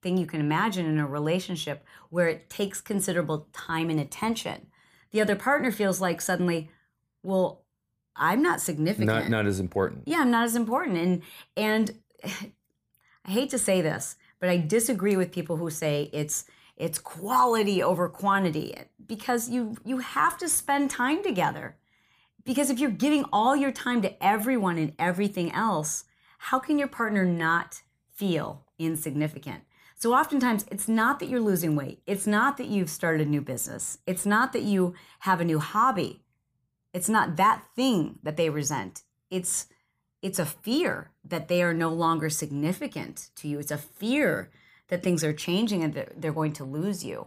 you can imagine in a relationship where it takes considerable time and attention the other partner feels like suddenly well i'm not significant not, not as important yeah i'm not as important and and i hate to say this but i disagree with people who say it's it's quality over quantity because you you have to spend time together because if you're giving all your time to everyone and everything else how can your partner not feel insignificant so oftentimes it's not that you're losing weight it's not that you've started a new business it's not that you have a new hobby it's not that thing that they resent it's it's a fear that they are no longer significant to you it's a fear that things are changing and that they're going to lose you